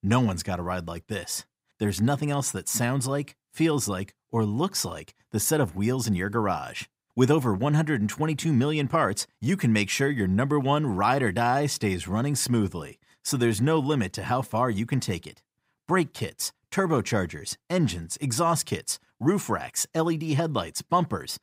No one's got a ride like this. There's nothing else that sounds like, feels like, or looks like the set of wheels in your garage. With over 122 million parts, you can make sure your number one ride or die stays running smoothly, so there's no limit to how far you can take it. Brake kits, turbochargers, engines, exhaust kits, roof racks, LED headlights, bumpers,